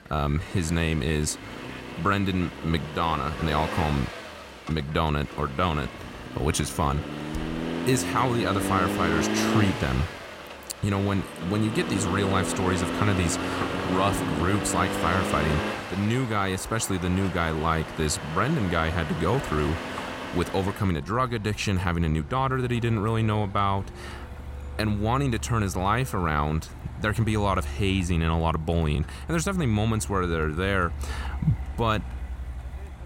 um, his name is Brendan McDonough, and they all call him McDonough or Donut, which is fun, is how the other firefighters treat them. You know when when you get these real life stories of kind of these rough groups like firefighting, the new guy, especially the new guy like this Brendan guy, had to go through with overcoming a drug addiction, having a new daughter that he didn't really know about, and wanting to turn his life around. There can be a lot of hazing and a lot of bullying, and there's definitely moments where they're there. But